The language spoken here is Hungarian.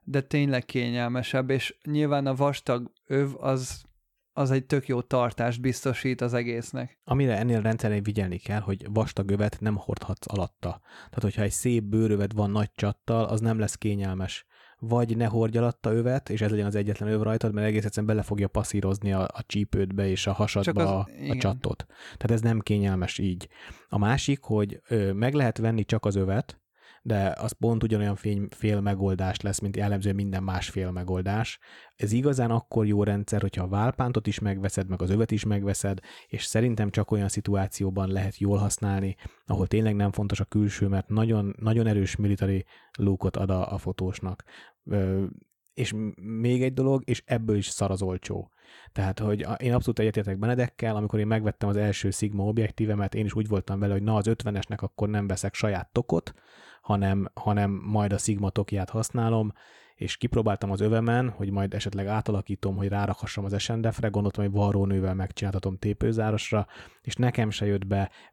de tényleg kényelmesebb, és nyilván a vastag öv az, az egy tök jó tartást biztosít az egésznek. Amire ennél rendszerén vigyelni kell, hogy vastag övet nem hordhatsz alatta. Tehát, hogyha egy szép bőrövet van nagy csattal, az nem lesz kényelmes. Vagy ne hordj alatta övet, és ez legyen az egyetlen öv rajtad, mert egész egyszerűen bele fogja passzírozni a, a csípődbe és a hasadba az, a, a csattot. Tehát ez nem kényelmes így. A másik, hogy ö, meg lehet venni csak az övet de az pont ugyanolyan fény, fél lesz, mint jellemző minden más fél megoldás. Ez igazán akkor jó rendszer, hogyha a válpántot is megveszed, meg az övet is megveszed, és szerintem csak olyan szituációban lehet jól használni, ahol tényleg nem fontos a külső, mert nagyon, nagyon erős militari lúkot ad a, fotósnak. és még egy dolog, és ebből is szar az olcsó. Tehát, hogy én abszolút egyetértek Benedekkel, amikor én megvettem az első Sigma objektívemet, én is úgy voltam vele, hogy na az 50-esnek akkor nem veszek saját tokot, hanem, hanem, majd a Sigma használom, és kipróbáltam az övemen, hogy majd esetleg átalakítom, hogy rárakhassam az sf re gondoltam, hogy varrónővel megcsináltatom tépőzárosra, és nekem se jött be,